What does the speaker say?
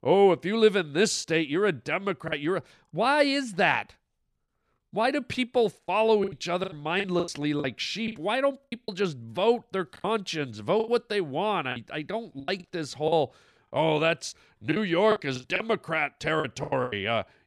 Oh if you live in this state you're a democrat you're a... why is that why do people follow each other mindlessly like sheep why don't people just vote their conscience vote what they want i i don't like this whole oh that's new york is democrat territory